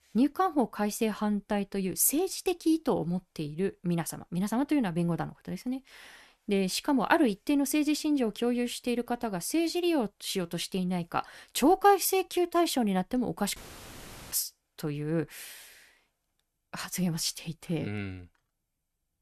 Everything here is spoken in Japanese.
入管法改正反対という政治的意図を持っている皆様皆様というのは弁護団のことですね。でしかもある一定の政治信条を共有している方が政治利用しようとしていないか懲戒請求対象になってもおかしすという発言をしていて、うん